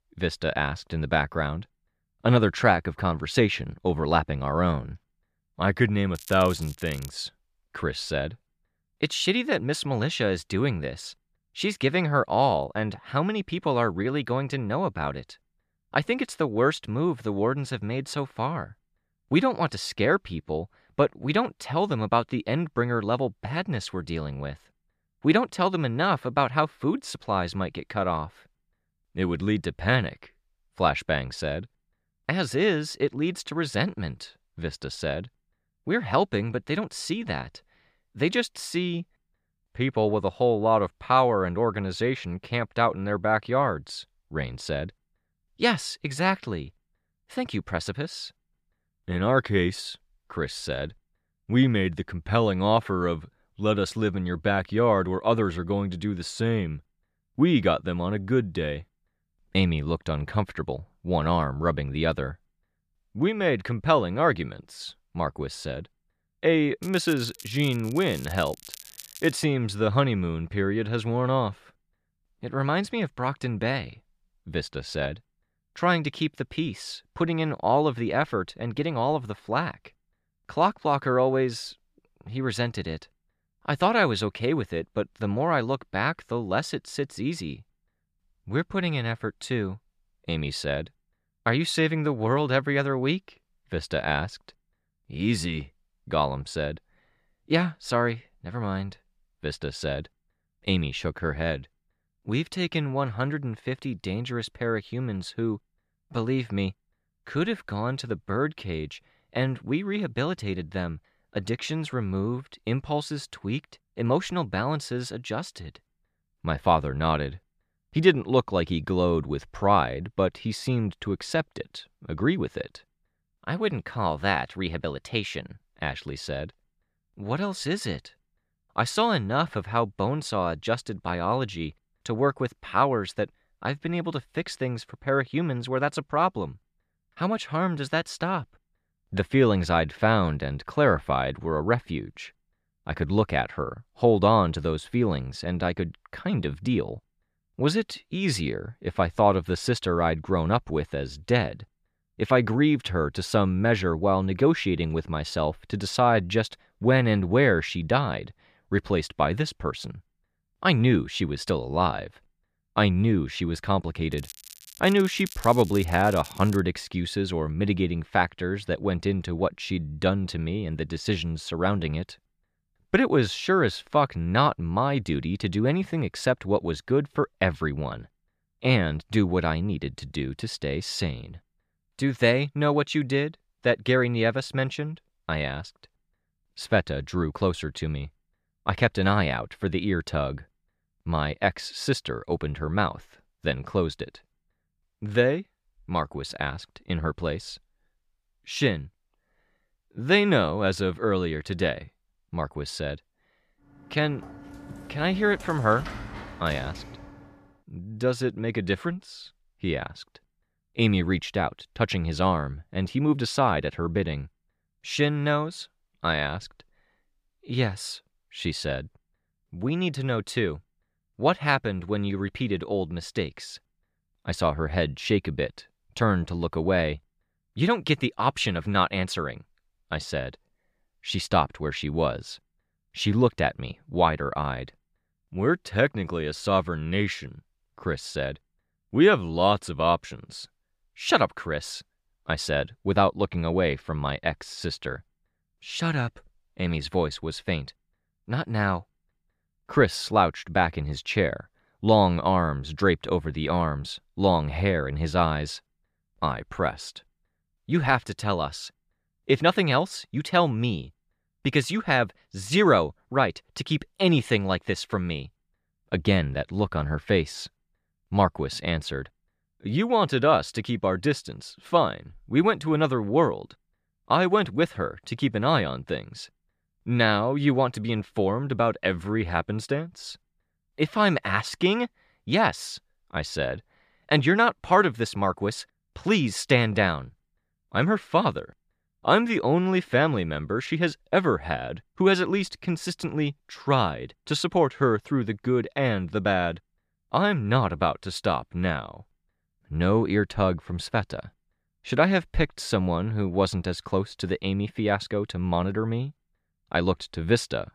Vista asked in the background. Another track of conversation overlapping our own. I could name a thousand things, Chris said. It's shitty that Miss Militia is doing this. She's giving her all, and how many people are really going to know about it? I think it's the worst move the wardens have made so far. We don't want to scare people, but we don't tell them about the Endbringer level badness we're dealing with. We don't tell them enough about how food supplies might get cut off. It would lead to panic, Flashbang said. As is, it leads to resentment, Vista said. We're helping, but they don't see that. They just see. People with a whole lot of power and organization camped out in their backyards, Rain said. Yes, exactly. Thank you, Precipice. In our case, Chris said, we made the compelling offer of let us live in your backyard where others are going to do the same. We got them on a good day. Amy looked uncomfortable, one arm rubbing the other. We made compelling arguments, Marquis said. A Mrs. Jean Wynne helped. It seems the honeymoon period has worn off. It reminds me of Brockton Bay, Vista said. Trying to keep the peace, putting in all of the effort, and getting all of the flack. Clockblocker always. He resented it. I thought I was okay with it, but the more I look back, the less it sits easy. We're putting in effort, too, Amy said. Are you saving the world every other week? Vista asked. Easy, Gollum said. Yeah, sorry, never mind. Vista said. Amy shook her head. We've taken 150 dangerous parahumans who, believe me, could have gone to the birdcage, and we rehabilitated them, addictions removed, impulses tweaked, emotional balances adjusted. My father nodded. He didn't look like he glowed with pride, but he seemed to accept it, agree with it. I wouldn't call that rehabilitation, Ashley said. What else is it? I saw enough of how Bonesaw adjusted biology to work with powers that I've been able to fix things for parahumans where that's a problem. How much harm does that stop? The feelings I'd found and clarified were a refuge. I could look at her, hold on to those feelings, and I could kind of deal. Was it easier if I thought of the sister I'd grown up with as dead, if I grieved her to some measure while negotiating with myself to decide just when and where she died? replaced by this person. I knew she was still alive. I knew she was complicated. I knew she probably had a hundred excuses or mitigating factors that went into what she'd done to me and the decisions surrounding it. But it was sure as fuck not my duty to do anything except what was good for everyone and do what I needed to do to stay sane. Do they know what you did that Gary Nievis mentioned? I asked. Sveta drew closer to me. I kept an eye out for the ear tug. My ex-sister opened her mouth then closed it. "They?" Marquis asked in her place. "Shin. They know as of earlier today," Marquis said. "Can can I hear it from her?" I asked. "Does it make a difference?" he asked. Amy reached out, touching his arm, and he moved aside at her bidding. "Shin knows?" I asked. "Yes." she said we need to know too what happened when you repeated old mistakes i saw her head shake a bit turn to look away you don't get the option of not answering i said she stopped where she was she looked at me wider eyed we're technically a sovereign nation chris said we have lots of options shut up chris i said without looking away from my ex sister shut up amy's voice was faint not now, Chris slouched back in his chair, long arms draped over the arms, long hair in his eyes. I pressed, you have to tell us if nothing else, you tell me because you have zero right to keep anything like this from me again. That look on her face. Marquis answered, "You wanted us to keep our distance. fine. We went to another world. I went with her to keep an eye on things." now you want to be informed about every happenstance." "if i'm asking?" "yes," i said. "and you're not part of this marquis? please stand down." "i'm her father. i'm the only family member she has ever had who has at least consistently tried to support her through the good and the bad. i'm not about to stop now." no ear tug from sveta. should i have picked someone who wasn't as close to the amy fiasco to monitor me? I looked to Vista,